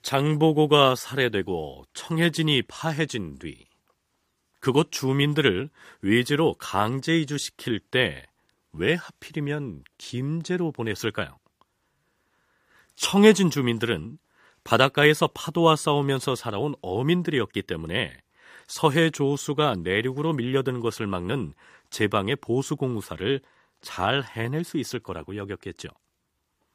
장보고가 살해되고 청해진이 파해진 뒤그곳 주민들을 외제로 강제 이주시킬 때왜 하필이면 김제로 보냈을까요? 청해진 주민들은 바닷가에서 파도와 싸우면서 살아온 어민들이었기 때문에 서해 조수가 내륙으로 밀려드는 것을 막는 제방의 보수 공사를 잘 해낼 수 있을 거라고 여겼겠죠.